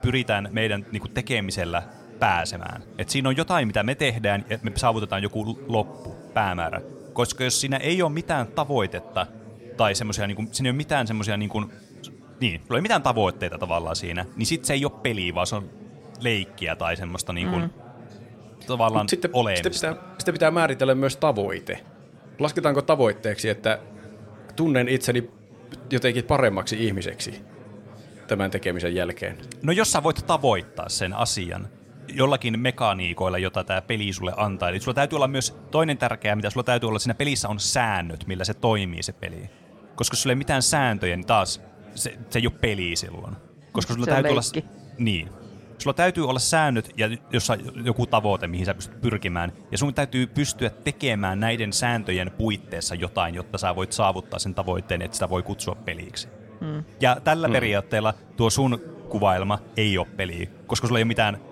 pyritään meidän niin kuin tekemisellä pääsemään. Et siinä on jotain, mitä me tehdään, ja me saavutetaan joku loppu, päämäärä. Koska jos siinä ei ole mitään tavoitetta tai semmoisia, niin siinä ei ole mitään semmoisia. Niin niin, sulla ei ole mitään tavoitteita tavallaan siinä. Niin sitten se ei ole peli, vaan se on leikkiä tai semmoista niin kuin mm. tavallaan sitten, sitten, pitää, sitten pitää määritellä myös tavoite. Lasketaanko tavoitteeksi, että tunnen itseni jotenkin paremmaksi ihmiseksi tämän tekemisen jälkeen? No jos sä voit tavoittaa sen asian jollakin mekaniikoilla, jota tämä peli sulle antaa. Eli sulla täytyy olla myös toinen tärkeä, mitä sulla täytyy olla siinä pelissä on säännöt, millä se toimii se peli. Koska sulle ei mitään sääntöjä, niin taas se, se ei peli silloin. Koska sulla se täytyy, leikki. olla, niin, sulla täytyy olla säännöt ja jossa joku tavoite, mihin sä pystyt pyrkimään, ja sun täytyy pystyä tekemään näiden sääntöjen puitteissa jotain, jotta sä voit saavuttaa sen tavoitteen, että sitä voi kutsua peliksi. Mm. Ja tällä mm. periaatteella tuo sun kuvailma ei ole peli, koska sulla ei ole mitään,